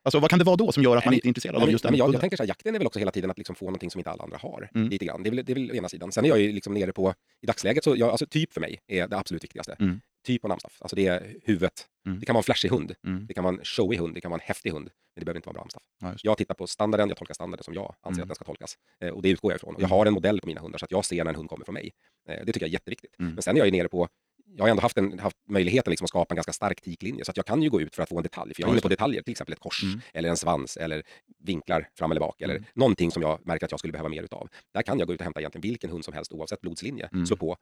Alltså, vad kan det vara då som gör att nej, man inte är intresserad nej, nej, av just den nej, nej, jag, jag tänker så här, Jakten är väl också hela tiden att liksom få någonting som inte alla andra har. Mm. Lite grann. Det är väl, det är väl å ena sidan. Sen är jag ju liksom nere på, i dagsläget, så, jag, alltså typ för mig är det absolut viktigaste. Mm. Typ och namnstaff. Alltså Det är huvudet. Mm. Det kan vara en flashig hund. Mm. Det kan vara en showig hund. Det kan vara en häftig hund. Men det behöver inte vara en bra namnstaff. Ja, jag tittar på standarden, jag tolkar standarden som jag anser mm. att den ska tolkas. Och det utgår jag ifrån. Och jag har en modell på mina hundar så att jag ser när en hund kommer från mig. Det tycker jag är jätteviktigt. Mm. Men sen är jag ju nere på, jag har ändå haft, en, haft möjligheten liksom att skapa en ganska stark tiklinje. Så att jag kan ju gå ut för att få en detalj. För jag ja, det. är inne på detaljer, till exempel ett kors mm. eller en svans. Eller, vinklar fram eller bak eller mm. någonting som jag märker att jag skulle behöva mer utav. Där kan jag gå ut och hämta egentligen vilken hund som helst oavsett blodslinje, mm. slå på,